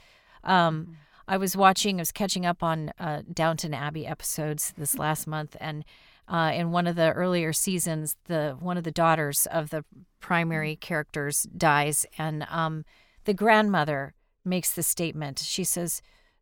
um mm-hmm. I was watching. I was catching up on uh, Downton Abbey episodes this last month, and uh, in one of the earlier seasons, the one of the daughters of the primary characters dies, and um, the grandmother makes the statement. She says,